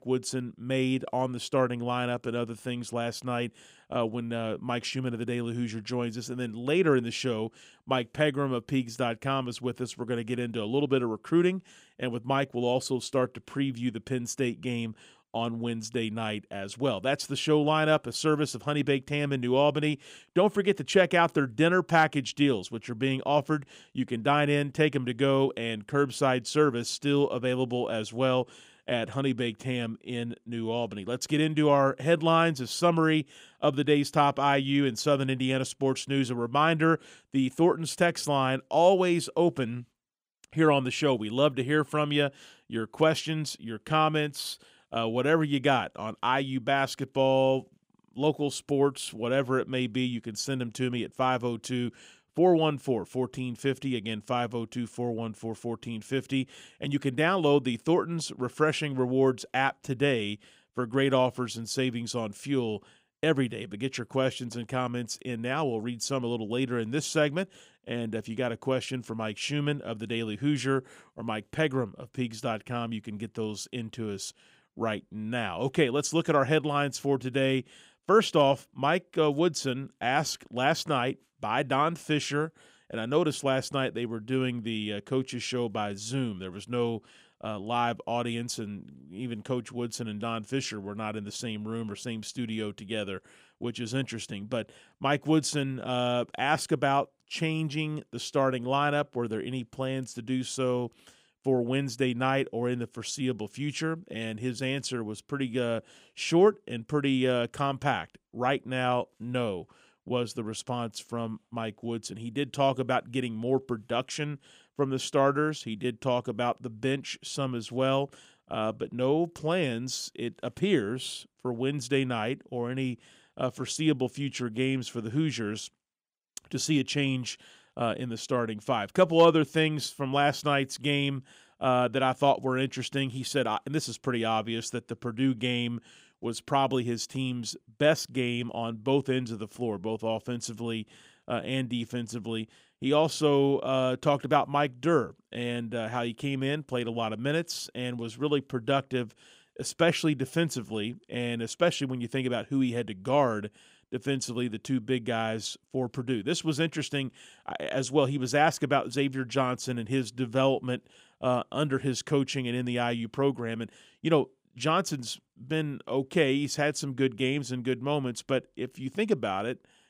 Woodson made on the starting lineup and other things last night uh, when uh, Mike Schumann of the Daily Hoosier joins us. And then later in the show, Mike Pegram of Pigs.com is with us. We're going to get into a little bit of recruiting. And with Mike, we'll also start to preview the Penn State game. On Wednesday night as well. That's the show lineup. A service of Honey Baked Ham in New Albany. Don't forget to check out their dinner package deals, which are being offered. You can dine in, take them to go, and curbside service still available as well at Honey Baked Ham in New Albany. Let's get into our headlines. A summary of the day's top IU and Southern Indiana sports news. A reminder: the Thornton's text line always open here on the show. We love to hear from you. Your questions. Your comments. Uh, whatever you got on IU basketball, local sports, whatever it may be, you can send them to me at 502 414 1450. Again, 502 414 1450. And you can download the Thornton's Refreshing Rewards app today for great offers and savings on fuel every day. But get your questions and comments in now. We'll read some a little later in this segment. And if you got a question for Mike Schumann of the Daily Hoosier or Mike Pegram of pigs.com, you can get those into us. Right now. Okay, let's look at our headlines for today. First off, Mike uh, Woodson asked last night by Don Fisher, and I noticed last night they were doing the uh, coaches' show by Zoom. There was no uh, live audience, and even Coach Woodson and Don Fisher were not in the same room or same studio together, which is interesting. But Mike Woodson uh, asked about changing the starting lineup. Were there any plans to do so? For Wednesday night or in the foreseeable future? And his answer was pretty uh, short and pretty uh, compact. Right now, no, was the response from Mike Woodson. He did talk about getting more production from the starters. He did talk about the bench some as well, uh, but no plans, it appears, for Wednesday night or any uh, foreseeable future games for the Hoosiers to see a change. Uh, in the starting five. couple other things from last night's game uh, that I thought were interesting. He said, and this is pretty obvious, that the Purdue game was probably his team's best game on both ends of the floor, both offensively uh, and defensively. He also uh, talked about Mike Durr and uh, how he came in, played a lot of minutes, and was really productive, especially defensively, and especially when you think about who he had to guard defensively the two big guys for Purdue this was interesting as well he was asked about Xavier Johnson and his development uh, under his coaching and in the IU program and you know Johnson's been okay he's had some good games and good moments but if you think about it